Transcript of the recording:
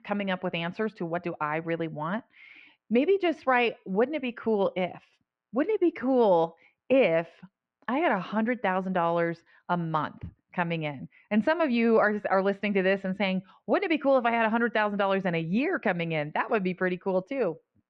coming up with answers to what do i really want maybe just write wouldn't it be cool if wouldn't it be cool if i had a hundred thousand dollars a month coming in and some of you are just are listening to this and saying wouldn't it be cool if i had a hundred thousand dollars in a year coming in that would be pretty cool too